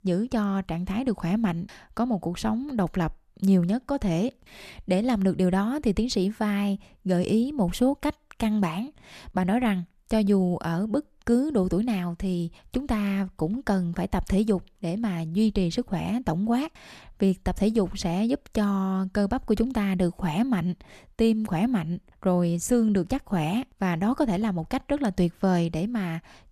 giữ cho trạng thái được khỏe mạnh có một cuộc sống độc lập nhiều nhất có thể để làm được điều đó thì tiến sĩ vai gợi ý một số cách căn bản bà nói rằng cho dù ở bức cứ độ tuổi nào thì chúng ta cũng cần phải tập thể dục để mà duy trì sức khỏe tổng quát việc tập thể dục sẽ giúp cho cơ bắp của chúng ta được khỏe mạnh tim khỏe mạnh rồi xương được chắc khỏe và đó có thể là một cách rất là tuyệt vời để mà